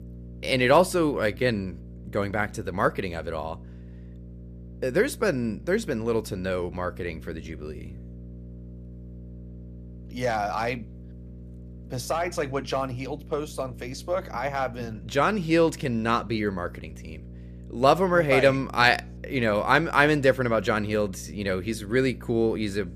and it also again going back to the marketing of it all there's been there's been little to no marketing for the Jubilee yeah I besides like what john heald posts on facebook i haven't john heald cannot be your marketing team love him or Bye. hate him i you know i'm i'm indifferent about john heald you know he's really cool he's a